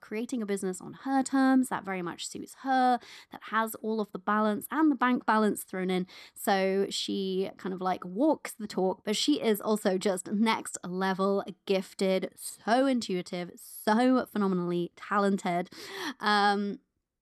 creating a business on her terms that very much suits her that has all of the balance and the bank balance thrown in so she kind of like walks the talk but she is also just next level gifted so intuitive so phenomenally talented um